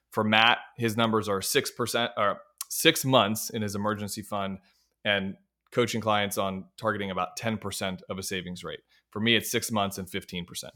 For Matt, his numbers are six percent or six months in his emergency fund and coaching clients on targeting about 10% of a savings rate. For me, it's six months and